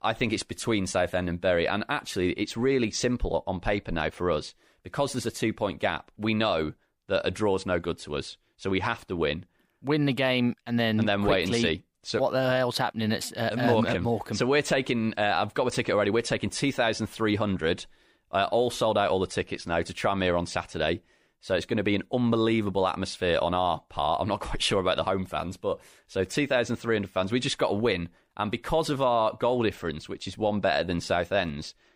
I think it's between South End and Bury and actually it's really simple on paper now for us because there's a 2 point gap we know that a draw's no good to us so we have to win win the game and then and then quickly- wait and see so what the hell's happening at, uh, at, Morecambe. Um, at Morecambe? So, we're taking, uh, I've got my ticket already, we're taking 2,300, uh, all sold out all the tickets now to Tramir on Saturday. So, it's going to be an unbelievable atmosphere on our part. I'm not quite sure about the home fans, but so 2,300 fans. we just got to win. And because of our goal difference, which is one better than South End's,